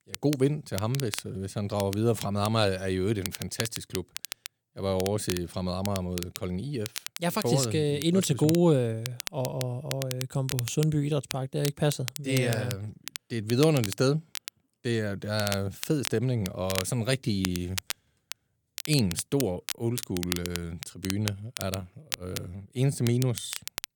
ja, god vind til ham, hvis, hvis han drager videre. Fremad Amager er jo en fantastisk klub. Jeg var jo også i Fremad mod Colin IF. Jeg ja, er faktisk for, uh, en, uh, en endnu til gode at øh, og, og, og, og, komme på Sundby Idrætspark. Det er ikke passet. Det er, er, er det er et vidunderligt sted. Det er, det er fed stemning, og sådan en rigtig en stor oldschool øh, tribune er der. Øh, eneste minus,